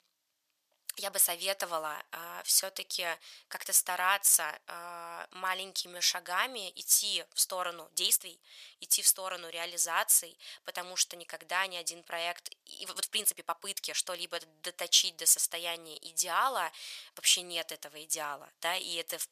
я бы советовала э, все-таки как-то стараться э, маленькими шагами идти в сторону действий. Идти в сторону реализации, потому что никогда ни один проект, и вот, вот в принципе попытки что-либо доточить до состояния идеала, вообще нет этого идеала, да, и это в